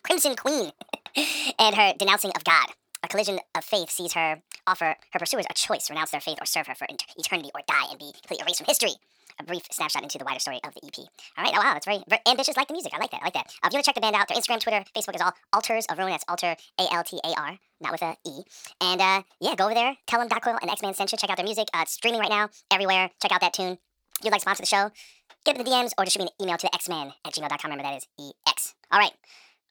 Crimson Queen and her denouncing of God a collision of faith sees her offer her pursuers a choice renounce their faith or serve her for inter- eternity or die and be completely erased from history a brief snapshot into the wider story of the ep all right oh, wow that's very very ambitious like the music i like that i like that uh, if you want to check the band out their instagram twitter facebook is all alters of ruin that's alter a-l-t-a-r not with a e and uh yeah go over there Tell Coil and the X-Man sent you. Check out their music. Uh it's streaming right now, everywhere. Check out that tune. If you would like to sponsor the show, get up in the DMs or just shoot me an email to the X-Man at gmail.com. Remember, that is EX. All right.